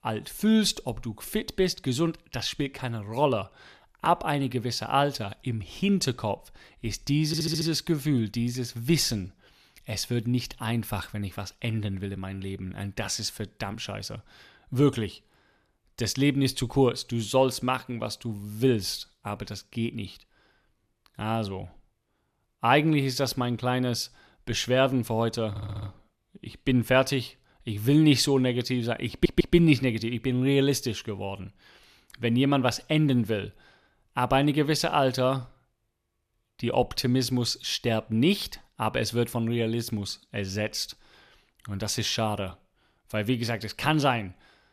alt fühlst, ob du fit bist, gesund, das spielt keine Rolle. Ab einem gewissen Alter, im Hinterkopf, ist dieses Gefühl, dieses Wissen, es wird nicht einfach, wenn ich was ändern will in meinem Leben. Und das ist verdammt scheiße. Wirklich das Leben ist zu kurz, du sollst machen, was du willst, aber das geht nicht. Also, eigentlich ist das mein kleines Beschwerden für heute. Ich bin fertig. Ich will nicht so negativ sein. Ich bin nicht negativ, ich bin realistisch geworden. Wenn jemand was enden will, ab eine gewisse Alter, die Optimismus stirbt nicht, aber es wird von Realismus ersetzt und das ist schade, weil wie gesagt, es kann sein,